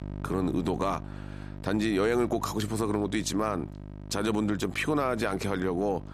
그런 의도가 단지 여행을 꼭 가고 싶어서 그런 것도 있지만 자제분들 좀 피곤하지 않게 하려고